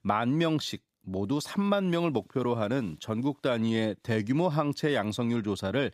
만 명씩 모두 3만 명을 목표로 하는 전국 단위의 대규모 항체 양성률 조사를